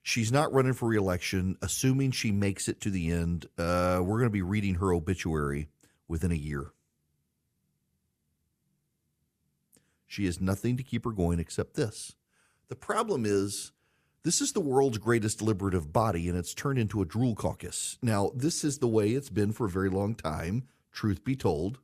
She's not running for re-election. Assuming she makes it to the end, uh, we're going to be reading her obituary within a year. She has nothing to keep her going except this. The problem is. This is the world's greatest deliberative body, and it's turned into a drool caucus. Now, this is the way it's been for a very long time, truth be told.